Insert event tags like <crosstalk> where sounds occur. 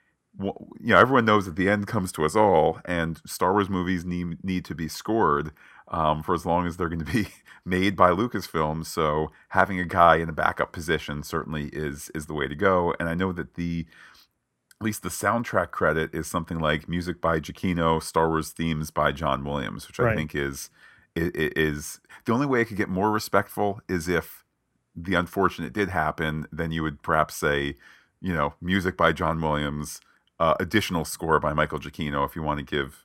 you know everyone knows that the end comes to us all and star wars movies ne- need to be scored um, for as long as they're going to be <laughs> made by lucasfilm so having a guy in a backup position certainly is is the way to go and i know that the at least the soundtrack credit is something like music by Giacchino, star wars themes by john williams which right. i think is, is, is the only way i could get more respectful is if the unfortunate did happen then you would perhaps say you know music by john williams uh, additional score by michael Giacchino. if you want to give